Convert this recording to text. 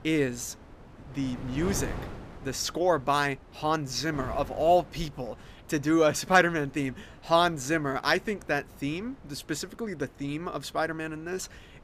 is the music, the score by Hans Zimmer of all people to do a Spider-Man theme. Hans Zimmer, I think that theme, the specifically the theme of Spider-Man in this